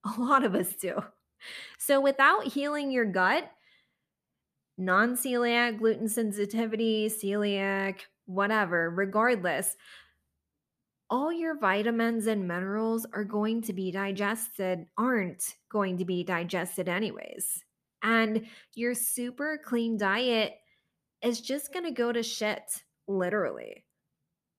a lot of us do. So without healing your gut, Non celiac, gluten sensitivity, celiac, whatever, regardless, all your vitamins and minerals are going to be digested, aren't going to be digested anyways. And your super clean diet is just going to go to shit, literally.